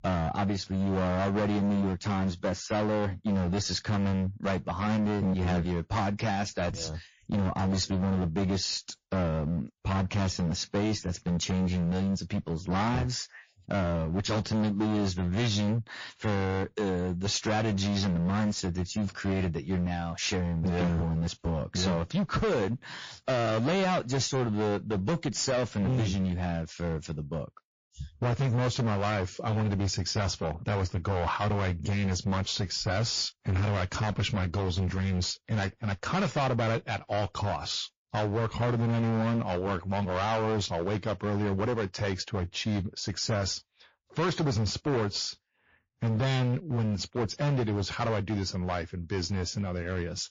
Uh, obviously, you are already a New York Times bestseller. You know this is coming right behind it. You have your podcast that's yeah. you know obviously one of the biggest um, podcasts in the space that's been changing millions of people's lives, uh, which ultimately is the vision for uh, the strategies and the mindset that you've created that you're now sharing with yeah. people in this book. Yeah. So if you could uh, lay out just sort of the the book itself and the mm. vision you have for, for the book. Well, I think most of my life I wanted to be successful. That was the goal. How do I gain as much success and how do I accomplish my goals and dreams? And I and I kind of thought about it at all costs. I'll work harder than anyone. I'll work longer hours. I'll wake up earlier, whatever it takes to achieve success. First it was in sports. And then when the sports ended, it was how do I do this in life and business and other areas?